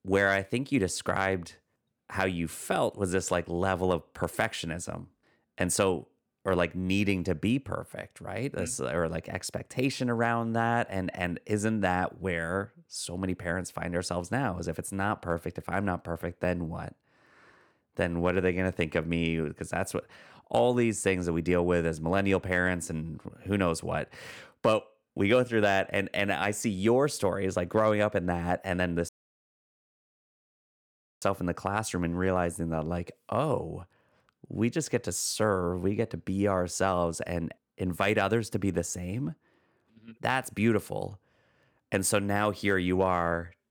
where I think you described how you felt was this like level of perfectionism, and so. Or like needing to be perfect, right? Mm-hmm. Or like expectation around that, and and isn't that where so many parents find ourselves now? Is if it's not perfect, if I'm not perfect, then what? Then what are they going to think of me? Because that's what all these things that we deal with as millennial parents, and who knows what. But we go through that, and and I see your stories, like growing up in that, and then this yourself in the classroom and realizing that, like, oh. We just get to serve. We get to be ourselves and invite others to be the same. Mm-hmm. That's beautiful. And so now here you are